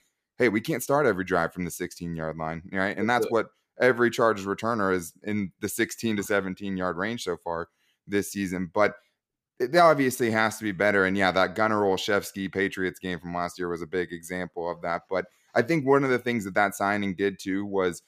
"Hey, we can't start every drive from the 16-yard line, right?" That's and that's good. what every Chargers returner is in the 16 to 17-yard range so far this season. But it obviously has to be better. And yeah, that Gunnar Olszewski Patriots game from last year was a big example of that. But I think one of the things that that signing did too was